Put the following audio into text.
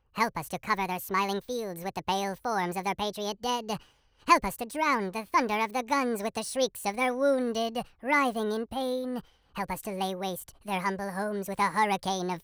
Help us to cover their smiling fields with the pale forms of their patriot dead. Help us to drown the thunder of the guns with the shrieks of their wounded, writhing in pain. Help us to lay waste their humble homes with a hurricane of